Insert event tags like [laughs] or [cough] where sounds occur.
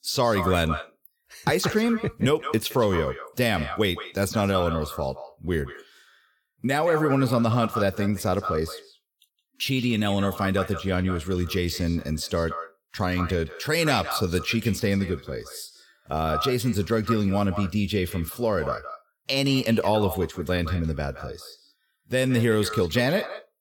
Sorry, Glenn. Ice cream? [laughs] nope, it's Froyo. Damn, wait, that's not Eleanor's fault. Weird. Now everyone is on the hunt for that thing that's out of place. Cheaty and Eleanor find out that Gianni was really Jason and start trying to train up so that she can stay in the good place. Uh, Jason's a drug dealing wannabe DJ from Florida, any and all of which would land him in the bad place. Then the heroes kill Janet,